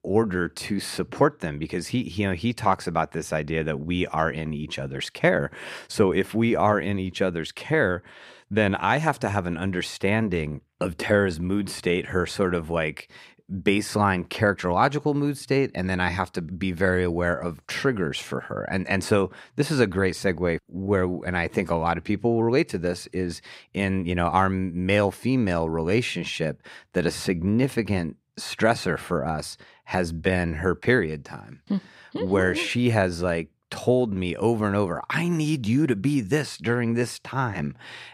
order to support them because he, he you know he talks about this idea that we are in each other's care so if we are in each other's care then i have to have an understanding of tara's mood state her sort of like baseline characterological mood state. And then I have to be very aware of triggers for her. And and so this is a great segue where and I think a lot of people will relate to this is in, you know, our male-female relationship that a significant stressor for us has been her period time mm-hmm. where mm-hmm. she has like told me over and over, I need you to be this during this time.